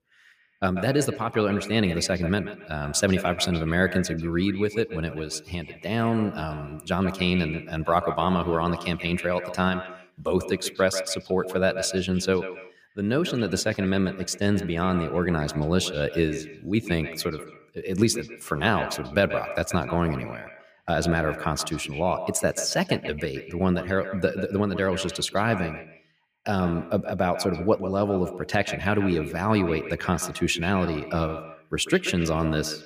that is the popular understanding of the Second Amendment. Seventy five percent of Americans agreed with it when it was handed down. Um, John McCain and and Barack Obama, who were on the campaign trail at the time, both expressed support for that decision. So. The notion that the Second Amendment extends beyond the organized militia is, we think, sort of at least for now, sort of bedrock. That's not going anywhere uh, as a matter of constitutional law. It's that second debate, the one that her- the, the one that Daryl was just describing, um, about sort of what level of protection, how do we evaluate the constitutionality of restrictions on this,